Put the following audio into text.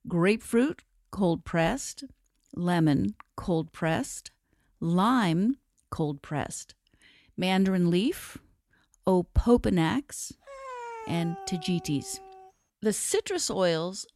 grapefruit, cold pressed, lemon, cold pressed, lime, cold pressed, mandarin leaf, opopanax, and tijites the citrus oils